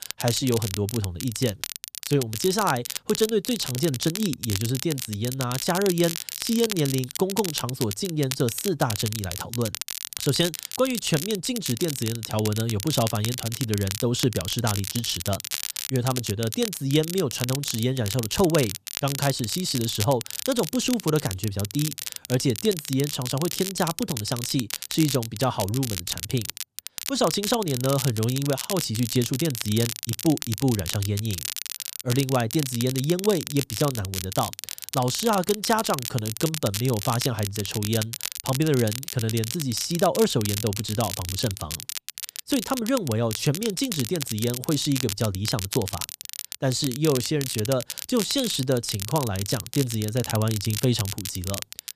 还是有很多不同的意见，所以我们接下来会针对最常见的争议，也就是电子烟啊、加热烟、吸烟年龄、公共场所禁烟这四大争议来讨论。首先，关于全面禁止电子烟的条文呢，有不少反烟团体的人都是表示大力支持的，因为他们觉得电子烟没有传统纸烟燃烧的臭味，刚开始吸食的时候，那种不舒服的感觉比较低，而且电子烟常常会添加不同的香气，是一种比较好入门的产品。不少青少年呢，很容易因为好奇去接触电子烟，一步一步染上烟瘾。而另外，电子烟的烟味也比较难闻得到，老师啊跟家长可能根本没有发现孩子在抽烟，旁边的人可能连自己吸到二手烟都不知道，防不胜防。所以他们认为哦，全面禁止电子烟会是一个比较理想的做法。但是，也有些人觉得，就现实的情况来讲，电子烟在台湾已经非常普及了